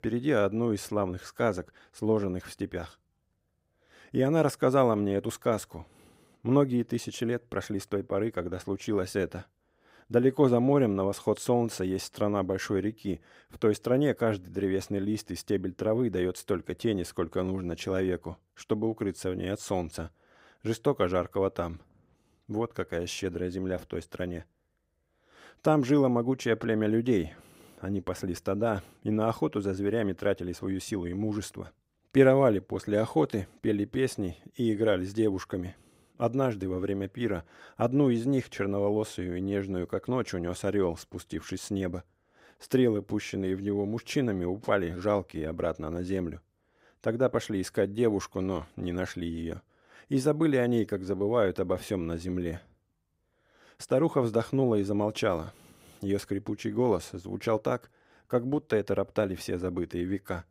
одну из славных сказок, сложенных в степях. И она рассказала мне эту сказку. Многие тысячи лет прошли с той поры, когда случилось это. Далеко за морем на восход солнца есть страна большой реки. В той стране каждый древесный лист и стебель травы дает столько тени, сколько нужно человеку, чтобы укрыться в ней от солнца. Жестоко жаркого там. Вот какая щедрая земля в той стране. Там жило могучее племя людей. Они пасли стада и на охоту за зверями тратили свою силу и мужество. Пировали после охоты, пели песни и играли с девушками. Однажды во время пира одну из них, черноволосую и нежную, как ночь, унес орел, спустившись с неба. Стрелы, пущенные в него мужчинами, упали жалкие обратно на землю. Тогда пошли искать девушку, но не нашли ее. И забыли о ней, как забывают обо всем на земле. Старуха вздохнула и замолчала. Ее скрипучий голос звучал так, как будто это роптали все забытые века,